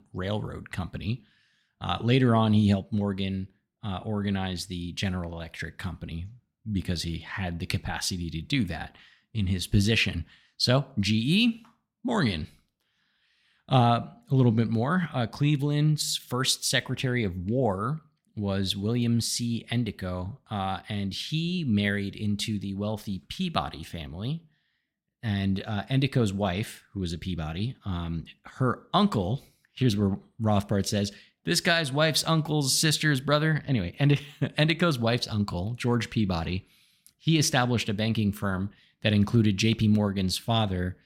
Railroad Company. Uh, later on, he helped Morgan uh, organize the General Electric Company because he had the capacity to do that in his position. So, GE, Morgan. Uh, a little bit more uh, Cleveland's first Secretary of War. Was William C. Endico, uh, and he married into the wealthy Peabody family. And uh, Endico's wife, who was a Peabody, um, her uncle, here's where Rothbard says, this guy's wife's uncle's sister's brother. Anyway, Endico's wife's uncle, George Peabody, he established a banking firm that included J.P. Morgan's father